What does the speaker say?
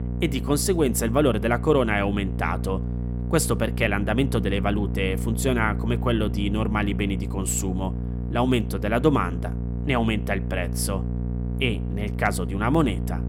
e di conseguenza il valore della corona è aumentato. Questo perché l'andamento delle valute funziona come quello di normali beni di consumo. L'aumento della domanda ne aumenta il prezzo e, nel caso di una moneta,